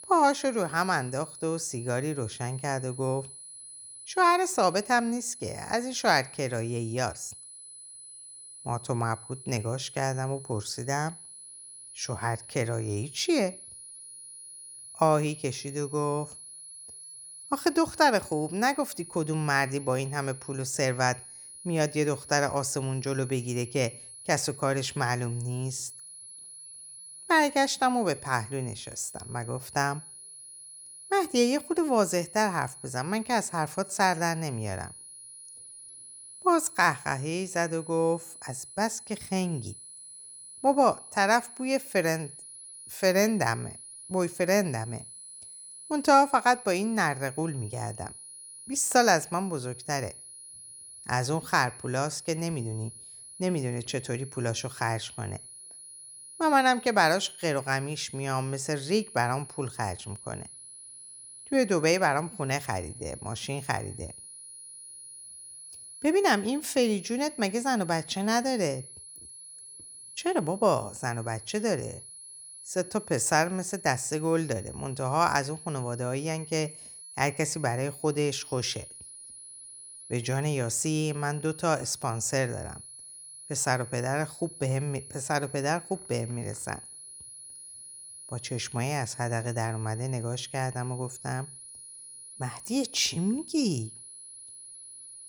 پاهاش رو هم انداخت و سیگاری روشن کرد و گفت شوهر ثابتم هم نیست که از این شوهر کرایه یاست. ما تو معبود نگاش کردم و پرسیدم شوهر کرایه ای چیه؟ آهی کشید و گفت آخه دختر خوب نگفتی کدوم مردی با این همه پول و ثروت میاد یه دختر آسمون جلو بگیره که کس و کارش معلوم نیست؟ برگشتم و به پهلو نشستم و گفتم مهدیه یه خود واضح تر حرف بزن من که از حرفات سردن نمیارم. باز قهقهی زد و گفت از بس که خنگی. بابا طرف بوی فرند فرندمه. بوی فرندمه. تا فقط با این نردقول میگردم. 20 سال از من بزرگتره. از اون خرپولاست که نمیدونی نمیدونه چطوری پولاشو خرج کنه. ما منم که براش غیر و غمیش میام مثل ریک برام پول خرج میکنه. توی دوبهی برام خونه خریده. ماشین خریده. ببینم این فریجونت مگه زن و بچه نداره؟ چرا بابا زن و بچه داره؟ سه پسر مثل دسته گل داره. منتها از اون خانواده هایی که هر کسی برای خودش خوشه. به جان یاسی من دو تا اسپانسر دارم. پسر و پدر خوب بهم... پسر و پدر خوب به هم میرسن. با چشمایی از حدقه در اومده نگاش کردم و گفتم مهدی چی میگی؟